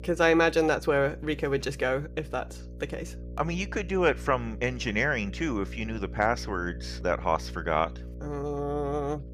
Cause I imagine that's where Rico would just go if that's the case. I mean you could do it from engineering too if you knew the passwords that Haas forgot. Uh,